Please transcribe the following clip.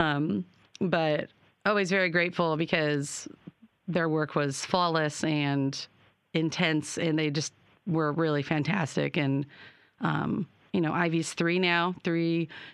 but always very grateful because their work was flawless and intense and they just were really fantastic and um you know ivy's three now three